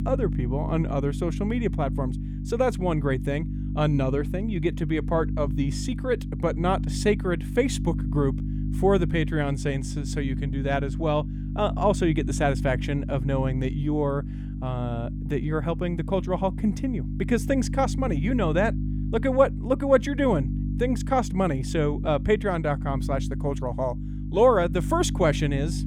other people on other social media platforms so that's one great thing another thing you get to be a part of the secret but not sacred facebook group for the patreon saints so you can do that as well uh, also you get the satisfaction of knowing that you're uh, that you're helping the cultural hall continue because things cost money you know that look at what look at what you're doing Things cost money, so uh, Patreon.com/the Cultural Hall. Laura, the first question is,